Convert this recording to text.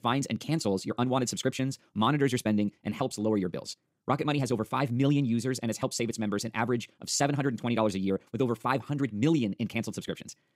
finds and cancels your unwanted subscriptions, monitors your spending, and helps lower your bills. Rocket Money has over five million users and has helped save its members an average of seven hundred and twenty dollars a year, with over five hundred million in canceled subscriptions.